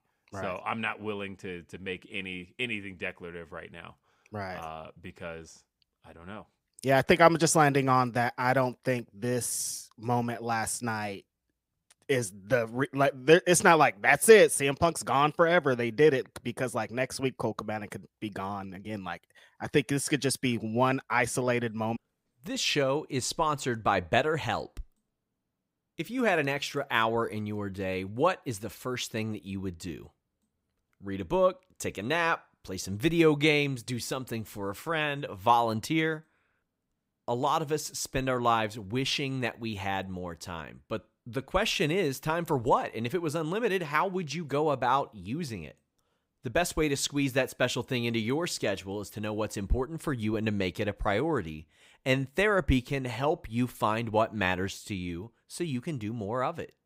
right. so i'm not willing to to make any anything declarative right now right uh, because i don't know yeah i think i'm just landing on that i don't think this moment last night is the re- like it's not like that's it, Sam Punk's gone forever. They did it because like next week Cole Cabana could be gone again. Like, I think this could just be one isolated moment. This show is sponsored by Better Help. If you had an extra hour in your day, what is the first thing that you would do? Read a book, take a nap, play some video games, do something for a friend, volunteer. A lot of us spend our lives wishing that we had more time, but. The question is, time for what? And if it was unlimited, how would you go about using it? The best way to squeeze that special thing into your schedule is to know what's important for you and to make it a priority. And therapy can help you find what matters to you so you can do more of it.